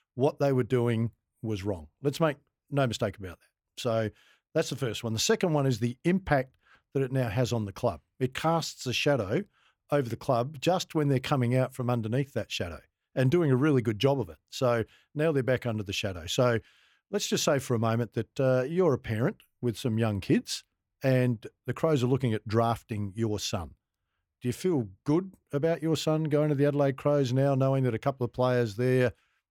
what they were doing was wrong. Let's make no mistake about that. So that's the first one. The second one is the impact that it now has on the club. It casts a shadow over the club just when they're coming out from underneath that shadow and doing a really good job of it. So now they're back under the shadow. So Let's just say for a moment that uh, you're a parent with some young kids and the Crows are looking at drafting your son. Do you feel good about your son going to the Adelaide Crows now knowing that a couple of players there?